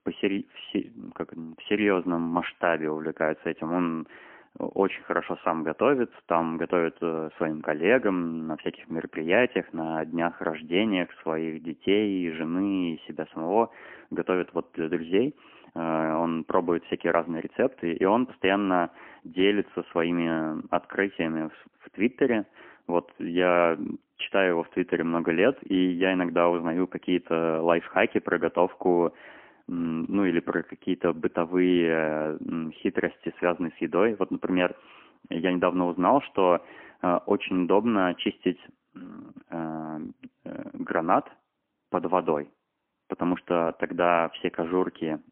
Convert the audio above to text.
по сер... как в серьезном масштабе увлекается этим. Он очень хорошо сам готовит, там готовит э, своим коллегам на всяких мероприятиях, на днях рождениях своих детей, и жены, и себя самого, готовит вот для друзей, э, он пробует всякие разные рецепты, и он постоянно делится своими открытиями в, в Твиттере. Вот я читаю его в Твиттере много лет, и я иногда узнаю какие-то лайфхаки про готовку. Ну или про какие-то бытовые хитрости, связанные с едой. Вот, например, я недавно узнал, что э, очень удобно чистить э, э, гранат под водой. Потому что тогда все кожурки,